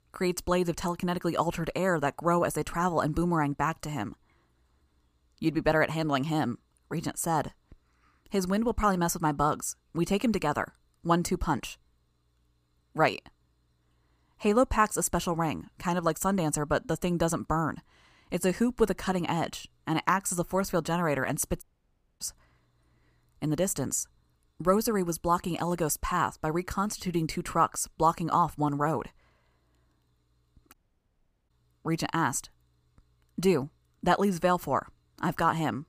creates blades of telekinetically altered air that grow as they travel and boomerang back to him. You'd be better at handling him. Regent said his wind will probably mess with my bugs we take him together one two punch right halo packs a special ring kind of like sundancer but the thing doesn't burn it's a hoop with a cutting edge and it acts as a force field generator and spits lasers in the distance rosary was blocking eligos' path by reconstituting two trucks blocking off one road regent asked do that leaves vale for i've got him